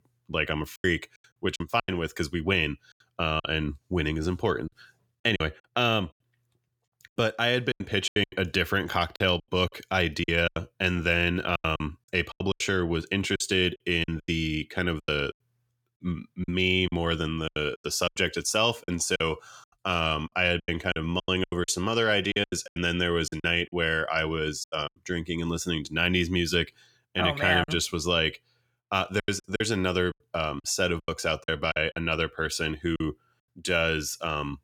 Like I'm a freak, which I'm fine with because we win, uh, and winning is important. Anyway, um, but I had been pitching a different cocktail book idea, and then um, a publisher was interested in the kind of the m- me more than the the subject itself, and so um, I had been kind of mulling over some other ideas, and then there was a night where I was um, drinking and listening to '90s music, and oh, it kind man. of just was like. Uh, there's there's another um, set of books out there by another person who does um,